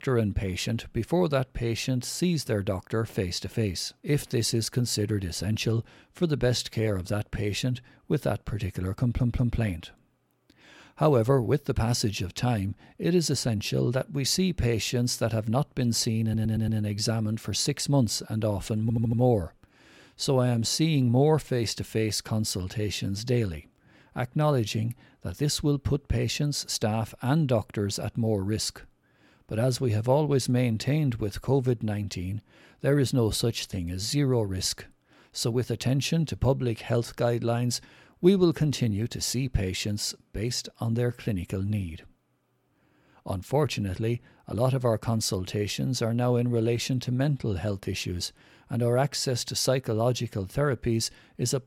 and patient before that patient sees their doctor face to face, if this is considered essential for the best care of that patient with that particular complaint. However, with the passage of time, it is essential that we see patients that have not been seen and examined for six months and often more. So, I am seeing more face to face consultations daily, acknowledging that this will put patients, staff, and doctors at more risk. But as we have always maintained with COVID 19, there is no such thing as zero risk. So, with attention to public health guidelines, we will continue to see patients based on their clinical need. Unfortunately, a lot of our consultations are now in relation to mental health issues, and our access to psychological therapies is